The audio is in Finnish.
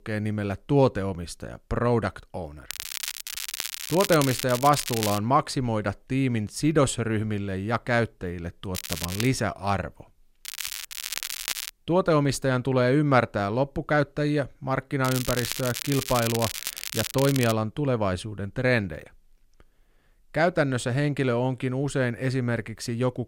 nimellä tuoteomistaja, product owner. Tuoteomistajan vastuulla on maksimoida tiimin sidosryhmille ja käyttäjille tuottama lisäarvo. Tuoteomistajan tulee ymmärtää loppukäyttäjiä, markkinaympäristöä, kilpailua ja toimialan tulevaisuuden trendejä. Käytännössä henkilö onkin usein esimerkiksi joku